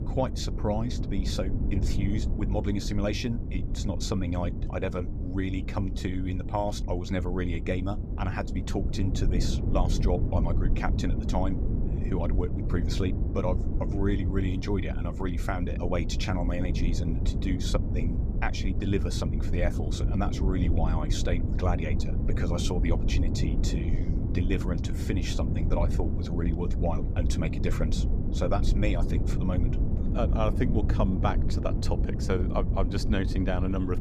quite surprised to be so enthused with modeling and simulation. It's not something I'd, I'd ever really come to in the past. I was never really a gamer. And I had to be talked into this last job by my group captain at the time, who I'd worked with previously. But I've I've really, really enjoyed it. And I've really found it a way to channel my energies and to do something actually deliver something for the air force and that's really why i stayed with gladiator because i saw the opportunity to deliver and to finish something that i thought was really worthwhile and to make a difference so that's me i think for the moment and i think we'll come back to that topic so i'm just noting down a number of